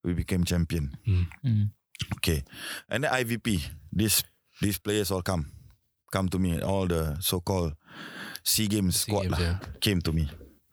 We became champion. Mm-hmm. Mm-hmm. Okay, and then IVP, this, these players all come, come to me. And all the so called Sea Games squad like, yeah. came to me.